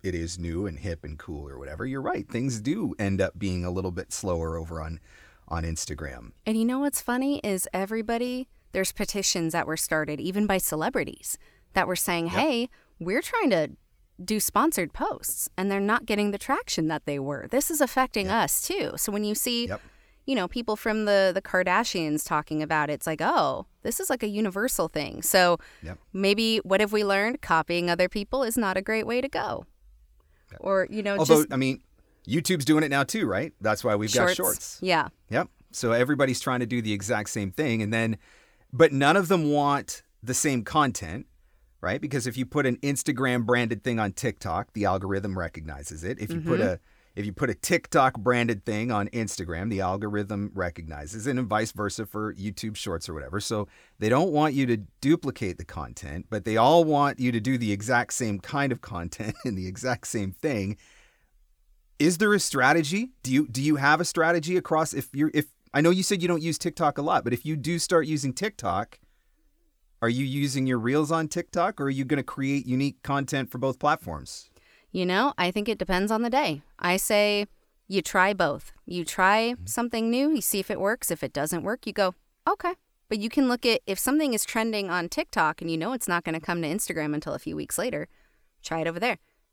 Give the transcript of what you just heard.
it is new and hip and cool or whatever you're right things do end up being a little bit slower over on on Instagram and you know what's funny is everybody there's petitions that were started even by celebrities that were saying hey yep. we're trying to do sponsored posts and they're not getting the traction that they were this is affecting yep. us too so when you see yep. you know people from the the kardashians talking about it, it's like oh this is like a universal thing so yep. maybe what have we learned copying other people is not a great way to go yep. or you know Although, just, i mean youtube's doing it now too right that's why we've shorts, got shorts yeah yep so everybody's trying to do the exact same thing and then but none of them want the same content right because if you put an instagram branded thing on tiktok the algorithm recognizes it if you mm-hmm. put a if you put a tiktok branded thing on instagram the algorithm recognizes it and vice versa for youtube shorts or whatever so they don't want you to duplicate the content but they all want you to do the exact same kind of content and the exact same thing is there a strategy do you do you have a strategy across if you're if i know you said you don't use tiktok a lot but if you do start using tiktok are you using your reels on TikTok or are you going to create unique content for both platforms? You know, I think it depends on the day. I say you try both. You try something new, you see if it works. If it doesn't work, you go, "Okay." But you can look at if something is trending on TikTok and you know it's not going to come to Instagram until a few weeks later, try it over there.